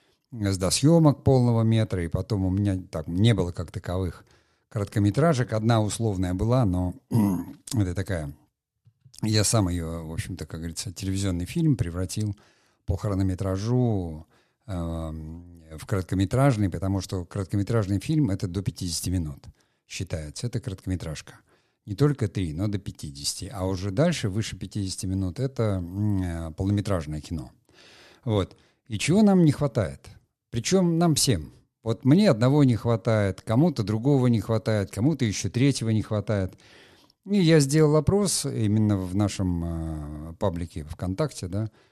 с досъемок полного метра, и потом у меня не было как таковых короткометражек. Одна условная была, но (кươi) это такая. Я сам ее, в общем-то, как говорится, телевизионный фильм превратил по хронометражу в короткометражный, потому что короткометражный фильм — это до 50 минут считается. Это короткометражка. Не только 3, но до 50. А уже дальше, выше 50 минут, это полнометражное кино. Вот. И чего нам не хватает? Причем нам всем. Вот мне одного не хватает, кому-то другого не хватает, кому-то еще третьего не хватает. И я сделал опрос именно в нашем паблике ВКонтакте, да,